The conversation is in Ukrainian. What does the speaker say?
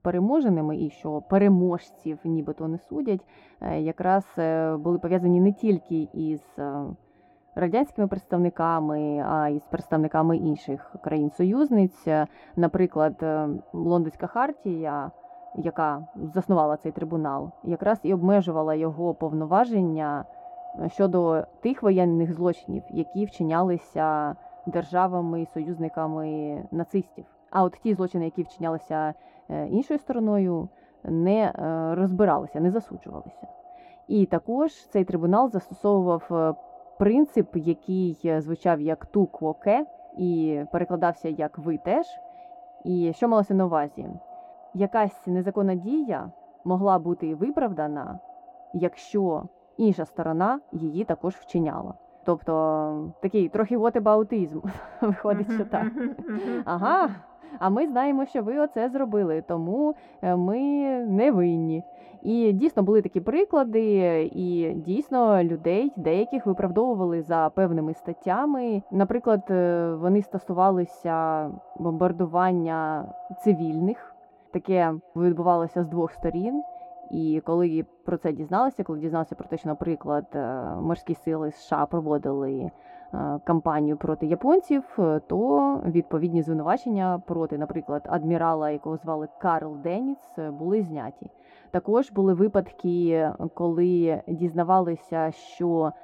переможеними, і що переможців нібито не судять, якраз були пов'язані не тільки із радянськими представниками, а й з представниками інших країн-союзниць. Наприклад, Лондонська хартія, яка заснувала цей трибунал, якраз і обмежувала його повноваження щодо тих воєнних злочинів, які вчинялися державами і союзниками нацистів. А от ті злочини, які вчинялися іншою стороною, не розбиралися, не засуджувалися. І також цей трибунал застосовував принцип, який звучав як ту квоке і перекладався як ви теж. І що малося на увазі? Якась незаконна дія могла бути виправдана, якщо інша сторона її також вчиняла. Тобто такий трохи во тебе виходить що так. Mm-hmm. Ага, а ми знаємо, що ви оце зробили, тому ми не винні. І дійсно були такі приклади, і дійсно людей деяких виправдовували за певними статтями. Наприклад, вони стосувалися бомбардування цивільних, таке відбувалося з двох сторін. І коли про це дізналися, коли дізналися про те, що, наприклад, морські сили США проводили кампанію проти японців, то відповідні звинувачення проти, наприклад, адмірала, якого звали Карл Деніц, були зняті. Також були випадки, коли дізнавалися, що,